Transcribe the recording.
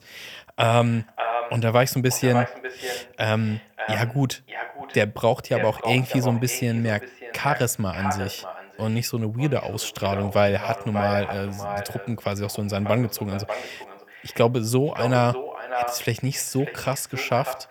und da war ich so ein bisschen, ähm, ja, gut, der braucht ja aber auch irgendwie so ein bisschen mehr Charisma an sich. Und nicht so eine weirde Ausstrahlung, weil er hat nun mal äh, die Truppen quasi auch so in seinen Bann gezogen. Und so. Ich glaube, so einer hätte es vielleicht nicht so krass geschafft,